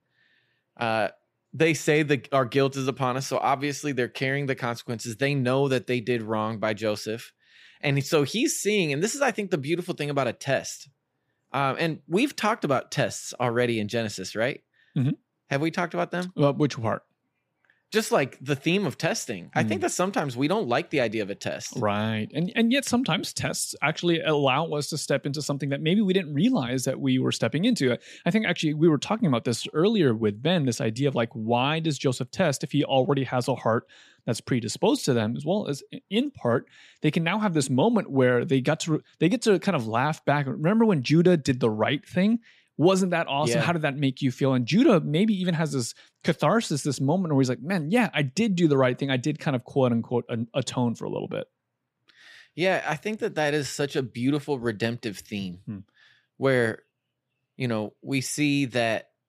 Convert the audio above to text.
Uh, they say that our guilt is upon us. So obviously, they're carrying the consequences. They know that they did wrong by Joseph, and so he's seeing. And this is, I think, the beautiful thing about a test. Uh, and we've talked about tests already in Genesis, right? Mm-hmm. Have we talked about them? Well, which part? Just like the theme of testing. I think that sometimes we don't like the idea of a test. Right. And and yet sometimes tests actually allow us to step into something that maybe we didn't realize that we were stepping into. I think actually we were talking about this earlier with Ben, this idea of like, why does Joseph test if he already has a heart that's predisposed to them? As well as in part, they can now have this moment where they got to they get to kind of laugh back. Remember when Judah did the right thing? Wasn't that awesome? Yeah. How did that make you feel? And Judah maybe even has this catharsis, this moment where he's like, man, yeah, I did do the right thing. I did kind of quote unquote atone for a little bit. Yeah, I think that that is such a beautiful redemptive theme hmm. where, you know, we see that